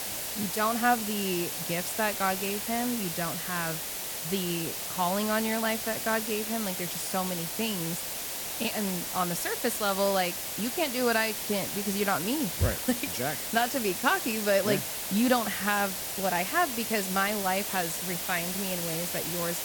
You don't have the gifts that God gave him. You don't have the calling on your life that god gave him like there's just so many things and on the surface level like you can't do what i can't do because you're not me right like, exactly not to be cocky but like yeah. you don't have what i have because my life has refined me in ways that yours